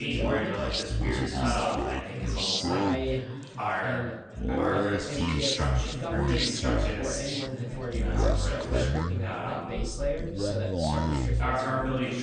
Marcus matter of factly said, We're all facing three storms the one coming, the one we're in,